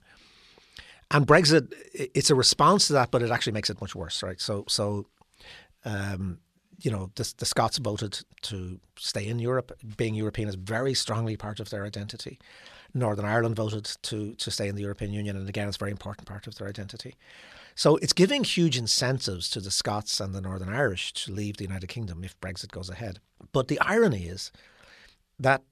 And Brexit, it's a response to that, but it actually makes it much worse, right? So, so, um, you know, the, the Scots voted to stay in Europe. Being European is very strongly part of their identity. Northern Ireland voted to to stay in the European Union, and again, it's a very important part of their identity. So, it's giving huge incentives to the Scots and the Northern Irish to leave the United Kingdom if Brexit goes ahead. But the irony is that